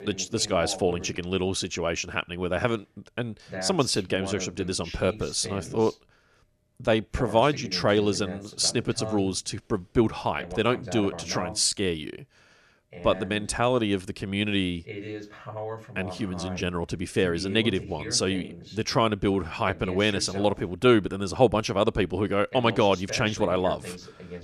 this guy's falling chicken little situation happening where they haven't. And someone said Games Workshop did this on purpose, and I thought they provide you trailers and snippets of rules to build hype. They don't do it to try and scare you, but the mentality of the community and humans in general, to be fair, is a negative one. So you, they're trying to build hype and awareness, and a lot of people do. But then there's a whole bunch of other people who go, "Oh my god, you've changed what I love."